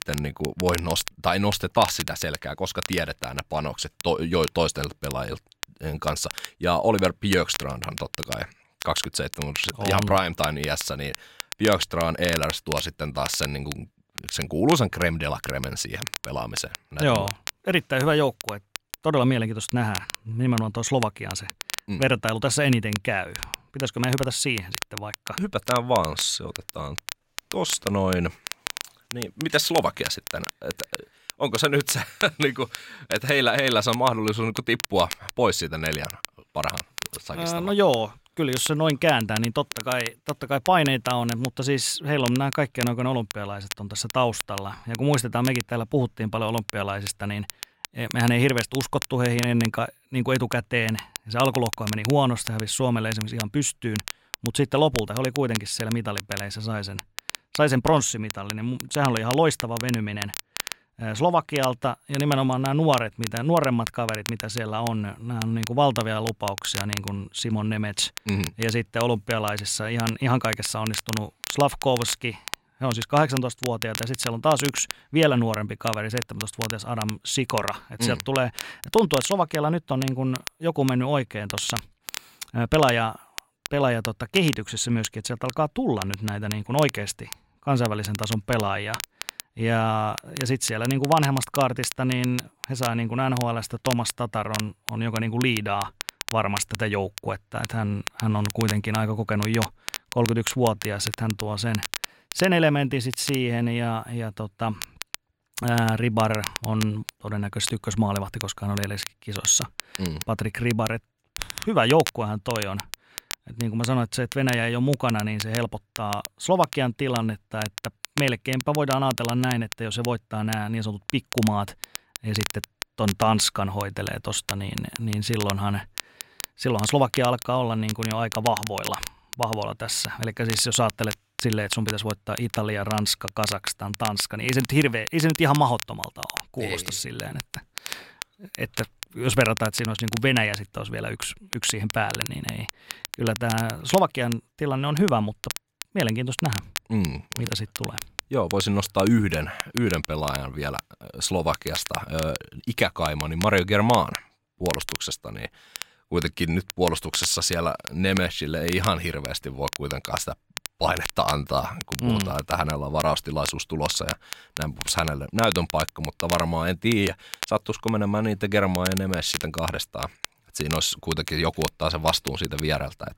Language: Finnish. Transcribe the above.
niin kuin voi nosteta, tai nosteta sitä selkää, koska tiedetään ne panokset jo toisten pelaajien kanssa. Ja Oliver Björkstrandhan totta kai, 27 on. ja ihan primetime-iässä, niin Björkstrand Eilers tuo sitten taas sen niin kuin, sen Kremdela-kremen siihen pelaamiseen. Näitä Joo. On. Erittäin hyvä joukkue, todella mielenkiintoista nähdä nimenomaan tuo Slovakiaan se mm. vertailu tässä eniten käy. Pitäisikö meidän hypätä siihen sitten vaikka? Hypätään vaan, se otetaan tosta noin. Niin, mitä Slovakia sitten? Et onko se nyt se, niin että heillä, heillä se on mahdollisuus niin tippua pois siitä neljän parhaan sakistana? Äh, no joo, kyllä jos se noin kääntää, niin totta kai, totta kai paineita on, että, mutta siis heillä on nämä kaikkien oikein olympialaiset on tässä taustalla. Ja kun muistetaan, mekin täällä puhuttiin paljon olympialaisista, niin mehän ei hirveästi uskottu heihin ennen niin kuin etukäteen. Ja se alkulohko meni huonosti, hävisi Suomelle esimerkiksi ihan pystyyn, mutta sitten lopulta he oli kuitenkin siellä mitalipeleissä, sai sen sai sen se sehän oli ihan loistava venyminen Slovakialta, ja nimenomaan nämä nuoret, mitä nuoremmat kaverit, mitä siellä on, nämä on niin kuin valtavia lupauksia, niin kuin Simon Nemec, mm. ja sitten olympialaisissa ihan, ihan kaikessa onnistunut Slavkovski, he on siis 18-vuotiaita, ja sitten siellä on taas yksi vielä nuorempi kaveri, 17-vuotias Adam Sikora, että mm. sieltä tulee, tuntuu, että Slovakialla nyt on niin kuin joku mennyt oikein tuossa pelaaja totta, kehityksessä myöskin, että sieltä alkaa tulla nyt näitä niin kuin oikeasti kansainvälisen tason pelaajia. Ja, ja sitten siellä niin kuin vanhemmasta kartista, niin he saa niin kuin NHL-stä Thomas Tatar on, on joka niin kuin liidaa varmasti tätä joukkuetta. Hän, hän, on kuitenkin aika kokenut jo 31-vuotias, että hän tuo sen, sen elementin sitten siihen ja, ja tota, ää, Ribar on todennäköisesti maalivahti koska hän oli edeskin kisossa. Mm. Patrick Ribar, hyvä joukkuehan toi on. Et niin kuin mä sanoin, että, se, että Venäjä ei ole mukana, niin se helpottaa Slovakian tilannetta, että melkeinpä voidaan ajatella näin, että jos se voittaa nämä niin sanotut pikkumaat ja sitten ton Tanskan hoitelee tosta, niin, niin silloinhan, silloinhan, Slovakia alkaa olla niin kuin jo aika vahvoilla, vahvoilla tässä. Eli siis jos ajattelet, Silleen, että sun pitäisi voittaa Italia, Ranska, Kazakstan, Tanska, niin ei se nyt, hirveä, ei se nyt ihan mahottomalta ole kuulosta silleen, että, että jos verrataan, että siinä olisi niin kuin Venäjä ja sitten olisi vielä yksi, yksi siihen päälle, niin ei. kyllä tämä Slovakian tilanne on hyvä, mutta mielenkiintoista nähdä, mm. mitä sitten tulee. Mm. Joo, voisin nostaa yhden, yhden pelaajan vielä Slovakiasta, äh, ikäkaimoni Mario Germaan puolustuksesta, niin kuitenkin nyt puolustuksessa siellä Nemesille ei ihan hirveästi voi kuitenkaan sitä painetta antaa, kun puhutaan, mm. että hänellä on varaustilaisuus tulossa ja näin hänelle näytön paikka, mutta varmaan en tiedä, sattuisiko menemään niitä kermaa ja nemeä sitten kahdestaan. että siinä olisi kuitenkin joku ottaa sen vastuun siitä viereltä,